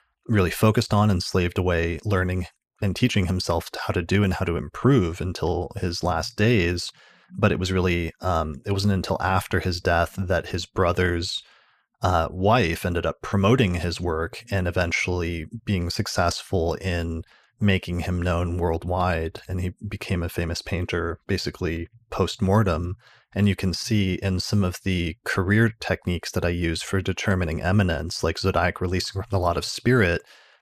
really focused on and slaved away learning and teaching himself how to do and how to improve until his last days. But it was really, um, it wasn't until after his death that his brother's uh, wife ended up promoting his work and eventually being successful in making him known worldwide. And he became a famous painter basically post mortem. And you can see in some of the career techniques that I use for determining eminence, like Zodiac Releasing a Lot of Spirit,